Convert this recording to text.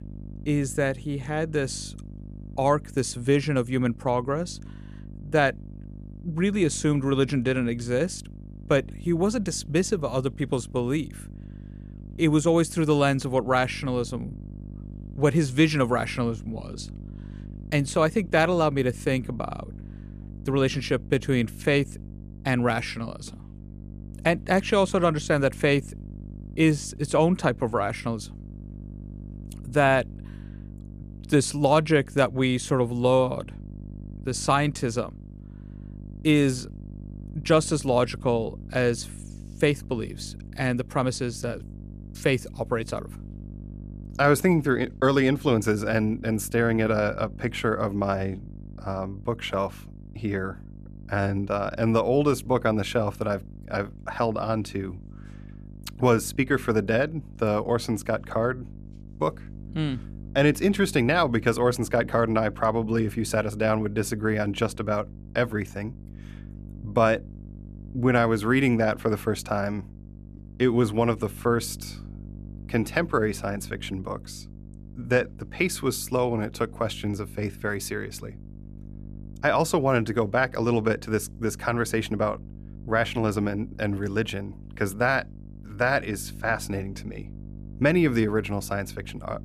is that he had this arc this vision of human progress that really assumed religion didn't exist, but he wasn't dismissive of other people's belief. It was always through the lens of what rationalism what his vision of rationalism was. And so I think that allowed me to think about the relationship between faith and rationalism, and actually also to understand that faith is its own type of rationalism. That this logic that we sort of laud, the scientism, is just as logical as faith beliefs and the premises that faith operates out of. I was thinking through early influences and, and staring at a, a picture of my um, bookshelf here, and uh, and the oldest book on the shelf that I've I've held onto was *Speaker for the Dead*, the Orson Scott Card book, mm. and it's interesting now because Orson Scott Card and I probably, if you sat us down, would disagree on just about everything, but when I was reading that for the first time, it was one of the first. Contemporary science fiction books, that the pace was slow when it took questions of faith very seriously. I also wanted to go back a little bit to this, this conversation about rationalism and, and religion, because that that is fascinating to me. Many of the original science fiction